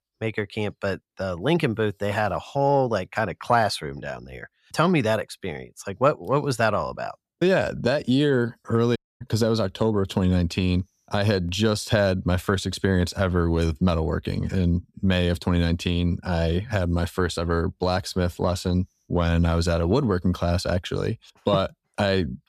Maker Camp, but the Lincoln booth, they had a whole like kind of classroom down there. Tell me that experience. Like what what was that all about? Yeah, that year earlier, because that was October of twenty nineteen. I had just had my first experience ever with metalworking in May of 2019. I had my first ever blacksmith lesson when I was at a woodworking class, actually. But I